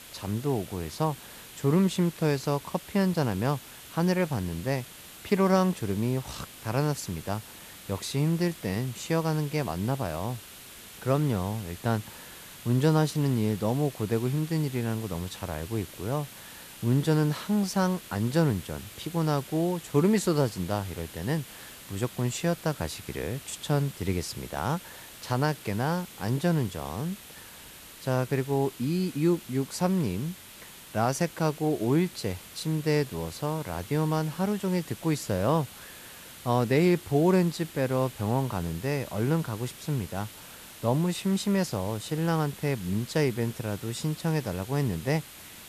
잠도 오고 해서 졸음쉼터에서 커피 한 잔하며 하늘을 봤는데 피로랑 졸음이 확 달아났습니다. 역시 힘들 땐 쉬어 가는 게 맞나 봐요. 그럼요. 일단 운전하시는 일 너무 고되고 힘든 일이라는 거 너무 잘 알고 있고요 운전은 항상 안전운전 피곤하고 졸음이 쏟아진다 이럴 때는 무조건 쉬었다 가시기를 추천드리겠습니다 자나깨나 안전운전 자 그리고 2663님 라색하고 5일째 침대에 누워서 라디오만 하루종일 듣고 있어요 어 내일 보호렌즈 빼러 병원 가는데 얼른 가고 싶습니다 너무 심심해서 신랑한테 문자 이벤트라도 신청해 달라고 했는데